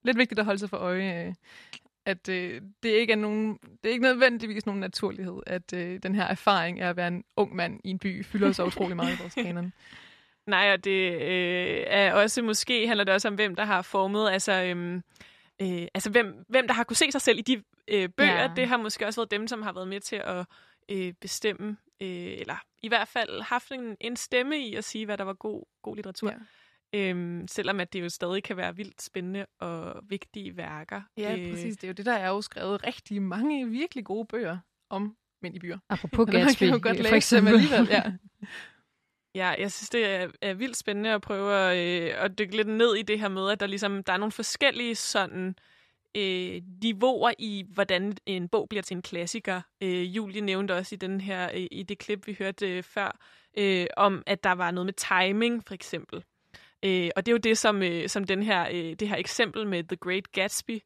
lidt vigtigt at holde sig for øje, at det ikke er, nogen, det er ikke nødvendigvis nogen naturlighed, at den her erfaring af at være en ung mand i en by fylder så utrolig meget i vores hænder. Nej, og det øh, er også måske handler det også om, hvem der har formet. Altså, øh... Øh, altså, hvem, hvem der har kunne se sig selv i de øh, bøger, ja. det har måske også været dem, som har været med til at øh, bestemme, øh, eller i hvert fald haft en, en stemme i at sige, hvad der var god, god litteratur. Ja. Øh, selvom det jo stadig kan være vildt spændende og vigtige værker. Ja, øh, præcis. Det er jo det, der er jo skrevet rigtig mange virkelig gode bøger om mænd i byer. Apropos på Pokemon. Jeg jo godt læse lidt Ja, jeg synes, det er vildt spændende at prøve at, øh, at dykke lidt ned i det her med, at der, ligesom, der er nogle forskellige sådan, øh, niveauer i, hvordan en bog bliver til en klassiker. Øh, Julie nævnte også i den her øh, i det klip, vi hørte før, øh, om at der var noget med timing, for eksempel. Øh, og det er jo det, som, øh, som den her, øh, det her eksempel med The Great Gatsby,